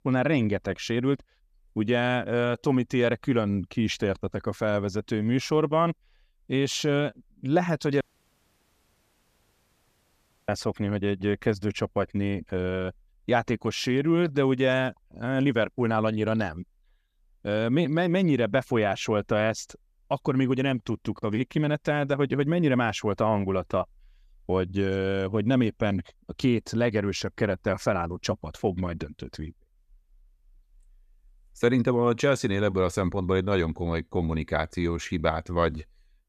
rengeteg sérült. Ugye Tomi Tierre külön ki is a felvezető műsorban, és lehet, hogy ez hozzászokni, hogy egy kezdőcsapatnyi játékos sérült, de ugye Liverpoolnál annyira nem. Mennyire befolyásolta ezt, akkor még ugye nem tudtuk a végkimenetet, de hogy, hogy mennyire más volt a hangulata, hogy, hogy nem éppen a két legerősebb kerettel felálló csapat fog majd döntött vinni. Szerintem a Chelsea-nél ebből a szempontból egy nagyon komoly kommunikációs hibát, vagy